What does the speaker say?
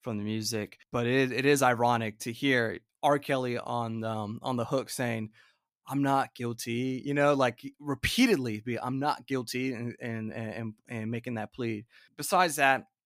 from the music, but it, it is ironic to hear. It. R. Kelly on um, on the hook saying, "I'm not guilty," you know, like repeatedly, "I'm not guilty," and and, and, and making that plea. Besides that,